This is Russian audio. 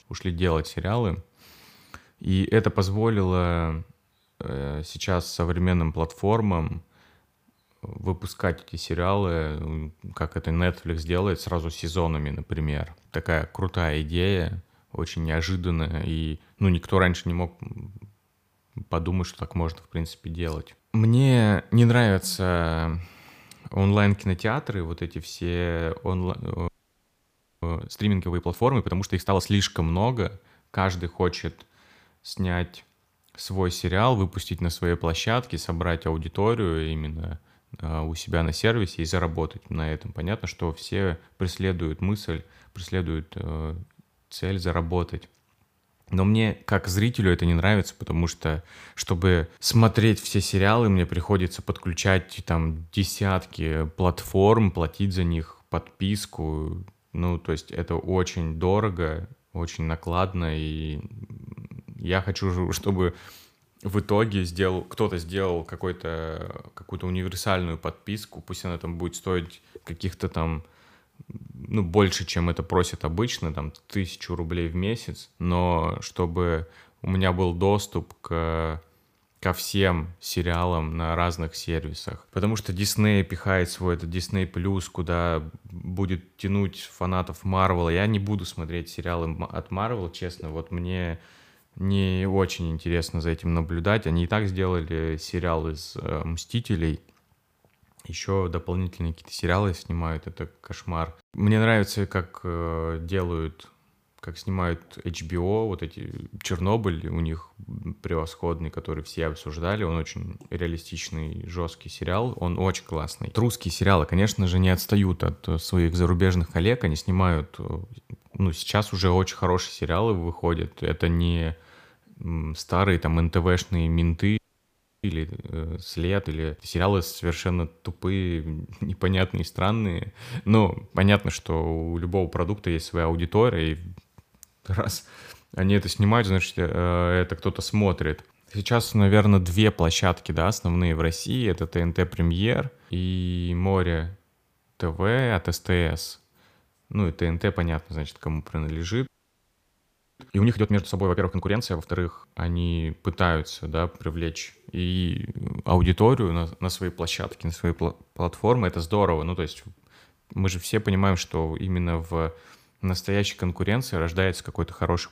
ушли делать сериалы. И это позволило сейчас современным платформам выпускать эти сериалы, как это Netflix делает, сразу сезонами, например. Такая крутая идея, очень неожиданная, и ну, никто раньше не мог подумать, что так можно, в принципе, делать. Мне не нравится Онлайн-кинотеатры, вот эти все онлай... э, стриминговые платформы, потому что их стало слишком много. Каждый хочет снять свой сериал, выпустить на своей площадке, собрать аудиторию именно э, у себя на сервисе и заработать на этом. Понятно, что все преследуют мысль, преследуют э, цель заработать. Но мне как зрителю это не нравится, потому что чтобы смотреть все сериалы, мне приходится подключать там десятки платформ, платить за них подписку. Ну, то есть это очень дорого, очень накладно. И я хочу, чтобы в итоге сделал, кто-то сделал какую-то универсальную подписку, пусть она там будет стоить каких-то там ну, больше, чем это просят обычно, там, тысячу рублей в месяц, но чтобы у меня был доступ к ко всем сериалам на разных сервисах. Потому что Disney пихает свой этот Disney+, Plus, куда будет тянуть фанатов Marvel. Я не буду смотреть сериалы от Marvel, честно. Вот мне не очень интересно за этим наблюдать. Они и так сделали сериал из «Мстителей», еще дополнительные какие-то сериалы снимают, это кошмар. Мне нравится, как делают, как снимают HBO, вот эти Чернобыль у них превосходный, который все обсуждали. Он очень реалистичный, жесткий сериал, он очень классный. Русские сериалы, конечно же, не отстают от своих зарубежных коллег, они снимают... Ну, сейчас уже очень хорошие сериалы выходят. Это не старые там НТВ-шные менты или э, след или сериалы совершенно тупые непонятные странные но ну, понятно что у любого продукта есть своя аудитория и раз они это снимают значит э, это кто-то смотрит сейчас наверное две площадки да основные в россии это ТНТ премьер и море ТВ от СТС Ну, и ТНТ, понятно, значит, кому принадлежит. И у них идет между собой, во-первых, конкуренция, во-вторых, они пытаются, да, привлечь и аудиторию на на свои площадки, на свои платформы. Это здорово. Ну, то есть мы же все понимаем, что именно в настоящей конкуренции рождается какой-то